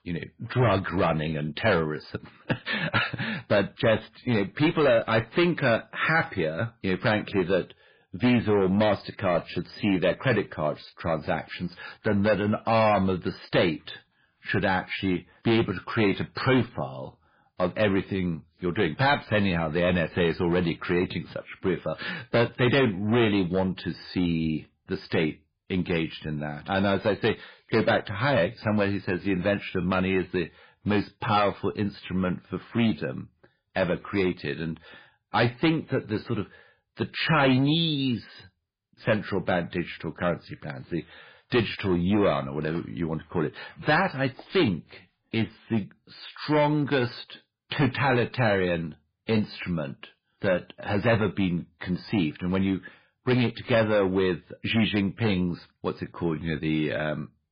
you know, drug running and terrorism. but just, you know, people are I think are happier, you know, frankly, that Visa or MasterCard should see their credit card transactions than that an arm of the state should actually be able to create a profile of everything you're doing. Perhaps anyhow the NSA is already creating such a profile, but they don't really want to see the state engaged in that. And as I say go back to Hayek somewhere he says the invention of money is the most powerful instrument for freedom ever created and I think that the sort of the Chinese central bank digital currency plans the digital yuan or whatever you want to call it that I think is the strongest totalitarian instrument that has ever been conceived and when you bring it together with Xi Jinping's what's it called you know the um,